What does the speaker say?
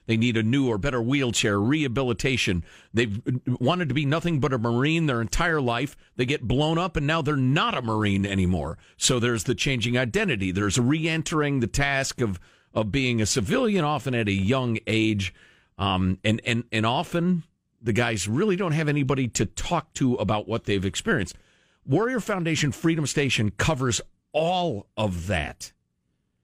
They need a new or better wheelchair. Rehabilitation. They've wanted to be nothing but a marine their entire life. They get blown up, and now they're not a marine anymore. So there's the changing identity. There's a re-entering the task of, of being a civilian, often at a young age, um, and and and often. The guys really don't have anybody to talk to about what they've experienced. Warrior Foundation Freedom Station covers all of that